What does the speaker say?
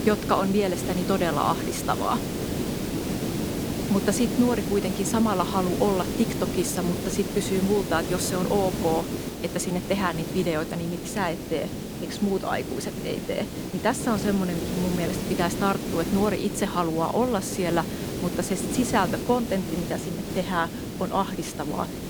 jotka on mielestäni todella ahdistavaa. Mutta sitten nuori kuitenkin samalla halu olla TikTokissa, mutta sitten kysyy multa, että jos se on ok, että sinne tehdään niitä videoita, niin miksi sä et tee, miksi muut aikuiset ei tee. Niin tässä on semmoinen, mihin mun mielestä pitäisi tarttua, että nuori itse haluaa olla siellä, mutta se sisältö, kontentti, mitä sinne tehdään, on ahdistavaa.